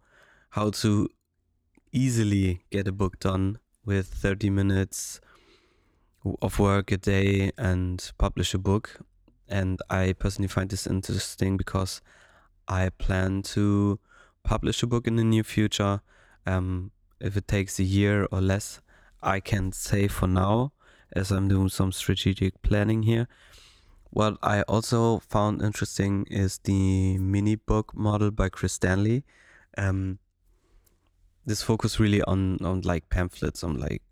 how to easily get a book done with 30 minutes of work a day and publish a book. And I personally find this interesting because I plan to publish a book in the near future. Um, if it takes a year or less, I can say for now, as I'm doing some strategic planning here. What I also found interesting is the mini book model by Chris Stanley. Um, this focus really on, on like pamphlets, on like